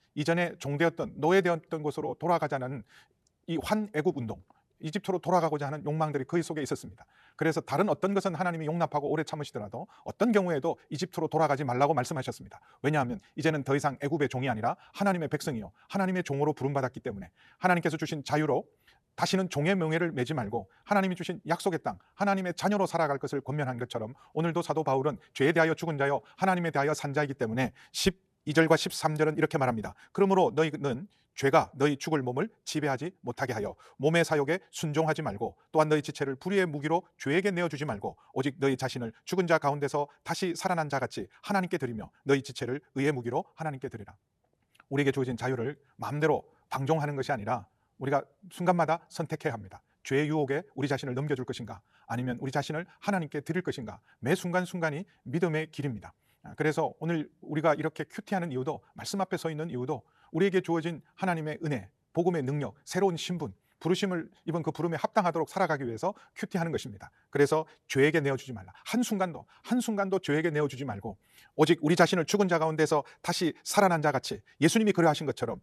이전에 종되었던 노예되었던 곳으로 돌아가자는 이 환애굽운동 이집트로 돌아가고자 하는 욕망들이 그의 속에 있었습니다. 그래서 다른 어떤 것은 하나님이 용납하고 오래 참으시더라도 어떤 경우에도 이집트로 돌아가지 말라고 말씀하셨습니다. 왜냐하면 이제는 더 이상 애굽의 종이 아니라 하나님의 백성이요 하나님의 종으로 부름받았기 때문에 하나님께서 주신 자유로 다시는 종의 명예를 메지 말고 하나님이 주신 약속의 땅. 하나님의 자녀로 살아갈 것을 권면한 것처럼 오늘도 사도 바울은 죄에 대하여 죽은 자여 하나님에 대하여 산 자이기 때문에 12절과 13절은 이렇게 말합니다 그러므로 너희는 죄가 너희 죽을 몸을 지배하지 못하게 하여 몸의 사욕에 순종하지 말고 또한 너희 지체를 불의의 무기로 죄에게 내어주지 말고 오직 너희 자신을 죽은 자 가운데서 다시 살아난 자 같이 하나님께 드리며 너희 지체를 의의 무기로 하나님께 드리라. 우리에게 주어진 자유를 마음대로 방종하는 것이 아니라 우리가 순간마다 선택해야 합니다. 죄 유혹에 우리 자신을 넘겨줄 것인가 아니면 우리 자신을 하나님께 드릴 것인가. 매 순간 순간이 믿음의 길입니다. 그래서 오늘. 우리가 이렇게 큐티하는 이유도, 말씀 앞에 서 있는 이유도, 우리에게 주어진 하나님의 은혜, 복음의 능력, 새로운 신분, 부르심을 이번 그 부름에 합당하도록 살아가기 위해서 큐티하는 것입니다. 그래서 죄에게 내어주지 말라, 한순간도, 한순간도 죄에게 내어주지 말고, 오직 우리 자신을 죽은 자 가운데서 다시 살아난 자 같이. 예수님이 그러하신 것처럼